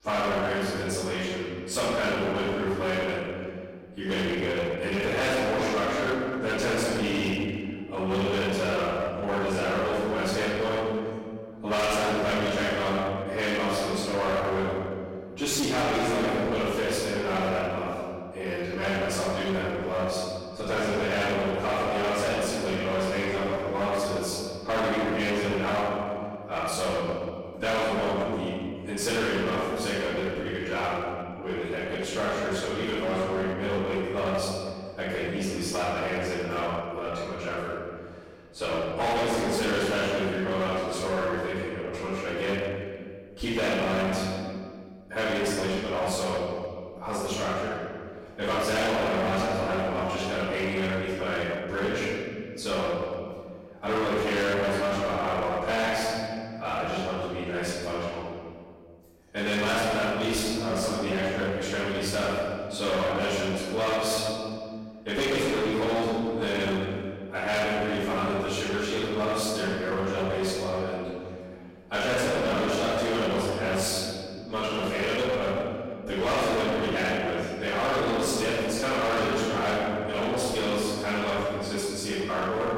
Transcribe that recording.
500 grams of insulation, some kind of a windproof laminate, you're going to be good. And if it has more structure, that tends to be a little bit uh, more desirable from my standpoint. A lot of times, if I'd be checking out hand muffs in a store, I would just see how easily I could put a fist in and out of that muff, and imagine myself doing that with gloves. Sometimes, if they have the little cuff on the outside, it seems like it always hangs up on the gloves, and it's hard to get your hands in and out. Uh, so, that was one that the incinerator muff from Sika did a pretty good job with. It had good structure, so even if I was wearing middle weight gloves, I could easily slide my hands in and out without too much effort. So, all things to consider, especially if you're going out to the store and you're thinking, you know, which one should I get? Keep that in mind. Heavy insulation, but also, how's the structure? If I'm saddle hunting, a lot of times I'll have the muff just kind of hanging underneath my bridge. So, I don't really care as much about how well it packs. Uh, I just want it to be nice and functional. And then, last but not least, uh, some of the extra extremity stuff. So, I mentioned gloves. If it gets really cold, then. I have been pretty fond of the Shiver Shield gloves. They're an aerogel based glove, and I tried some of their other stuff too, and I wasn't as much of a fan of it. But the gloves I've been pretty happy with. They are a little stiff. It's kind of hard to describe. It almost feels kind of like the consistency of cardboard